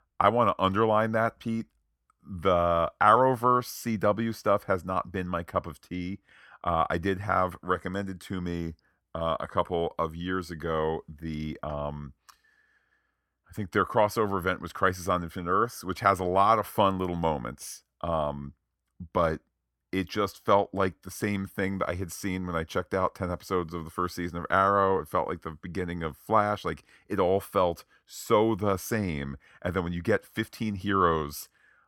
I want to underline that, Pete. The Arrowverse CW stuff has not been my cup of tea. Uh, I did have recommended to me uh, a couple of years ago the. Um, I think their crossover event was Crisis on Infinite Earths, which has a lot of fun little moments. Um, but it just felt like the same thing that I had seen when I checked out ten episodes of the first season of Arrow. It felt like the beginning of Flash. Like it all felt so the same. And then when you get fifteen heroes